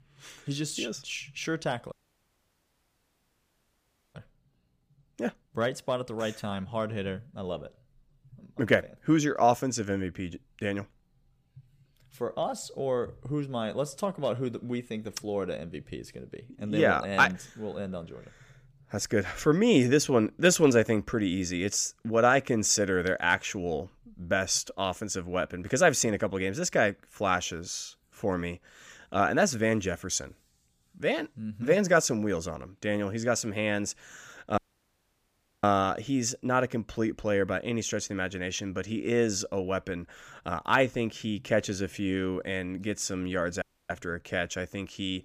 He's just a sh- yes. sure tackler. Yeah, right spot at the right time, hard hitter. I love it. Okay, who's your offensive MVP, Daniel? For us or who's my? Let's talk about who the, we think the Florida MVP is going to be. And then yeah, we'll, end, I, we'll end on Jordan. That's good. For me, this one, this one's I think pretty easy. It's what I consider their actual best offensive weapon because I've seen a couple of games this guy flashes for me. Uh, and that's Van Jefferson. Van mm-hmm. Van's got some wheels on him. Daniel, he's got some hands. Uh he's not a complete player by any stretch of the imagination, but he is a weapon. Uh, I think he catches a few and gets some yards after a catch. I think he